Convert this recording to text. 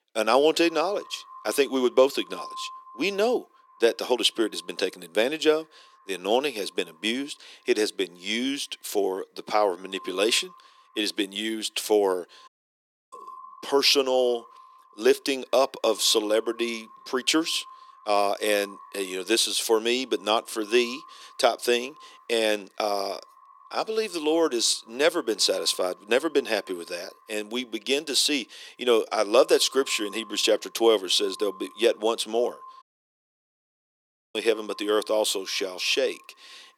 and I want to acknowledge. I think we would both acknowledge we know." That the Holy Spirit has been taken advantage of. The anointing has been abused. It has been used for the power of manipulation. It has been used for personal lifting up of celebrity preachers. Uh, and, you know, this is for me, but not for thee type thing. And uh, I believe the Lord has never been satisfied, never been happy with that. And we begin to see, you know, I love that scripture in Hebrews chapter 12 where it says, there'll be yet once more. only heaven, but the earth also shall shake.